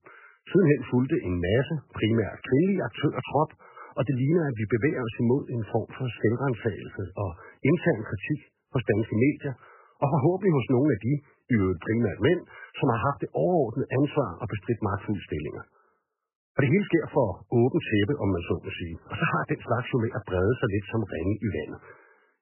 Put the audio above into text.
Sidenhen fulgte en masse, primært kvindelige aktører, trop, og det ligner, at vi bevæger os imod en form for selvrensagelse og intern kritik hos danske medier, og forhåbentlig hos nogle af de, i øvrigt primært mænd, som har haft det overordnede ansvar og bestridt magtfulde stillinger. Og det hele sker for åben tæppe, om man så må sige. Og så har den slags jo med at brede sig lidt som ringe i vandet.